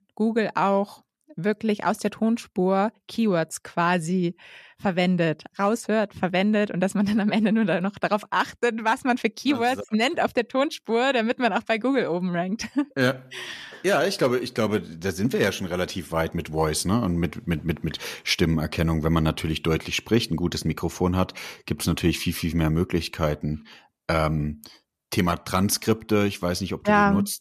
Google auch wirklich aus der Tonspur Keywords quasi verwendet, raushört, verwendet und dass man dann am Ende nur da noch darauf achtet, was man für Keywords also, nennt auf der Tonspur, damit man auch bei Google oben rankt. Ja, ja ich, glaube, ich glaube, da sind wir ja schon relativ weit mit Voice, ne? und mit, mit, mit, mit Stimmenerkennung, wenn man natürlich deutlich spricht, ein gutes Mikrofon hat, gibt es natürlich viel, viel mehr Möglichkeiten. Ähm, Thema Transkripte, ich weiß nicht, ob ja. du die nutzt,